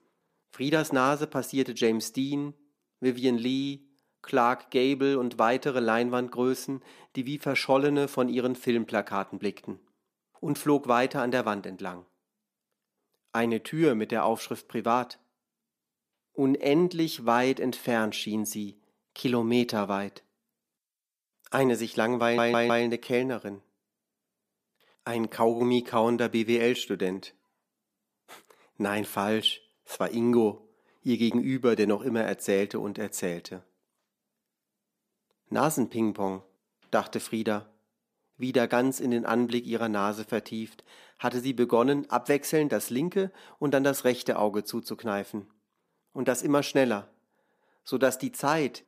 Friedas Nase passierte James Dean. Vivian Lee, Clark Gable und weitere Leinwandgrößen, die wie Verschollene von ihren Filmplakaten blickten, und flog weiter an der Wand entlang. Eine Tür mit der Aufschrift Privat. Unendlich weit entfernt schien sie, Kilometer weit. Eine sich langweilende Kellnerin. Ein Kaunder BWL-Student. Nein, falsch, es war Ingo ihr gegenüber der noch immer erzählte und erzählte Nasenpingpong dachte Frieda wieder ganz in den Anblick ihrer Nase vertieft hatte sie begonnen abwechselnd das linke und dann das rechte Auge zuzukneifen und das immer schneller so dass die zeit